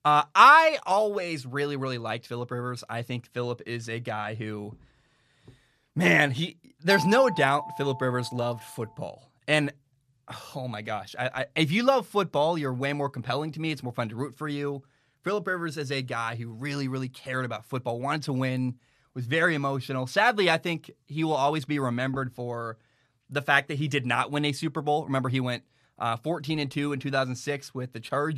Uh, I always really, really liked Philip Rivers. I think Philip is a guy who, man, he there's no doubt Philip Rivers loved football. And oh my gosh, I, I, if you love football, you're way more compelling to me, it's more fun to root for you. Philip Rivers is a guy who really really cared about football, wanted to win, was very emotional. Sadly, I think he will always be remembered for the fact that he did not win a Super Bowl. Remember he went 14 and 2 in 2006 with the